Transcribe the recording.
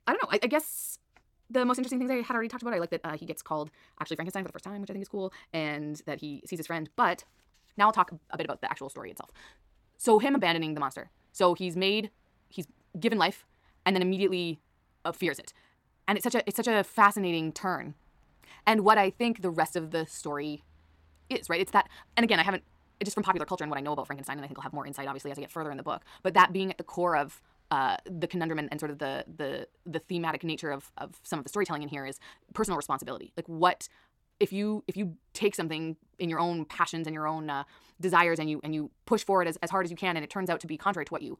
I don't know. I, I guess the most interesting things I had already talked about I like that uh, he gets called actually Frankenstein for the first time, which I think is cool, and that he sees his friend. But now I'll talk a bit about the actual story itself. So him abandoning the monster, so he's made, he's given life, and then immediately fears it, and it's such a it's such a fascinating turn, and what I think the rest of the story is right. It's that, and again I haven't just from popular culture and what I know about Frankenstein, and I think I'll have more insight obviously as I get further in the book. But that being at the core of uh, the conundrum and, and sort of the, the the thematic nature of of some of the storytelling in here is personal responsibility. Like, what if you if you take something in your own passions and your own uh, desires and you and you push for it as as hard as you can and it turns out to be contrary to what you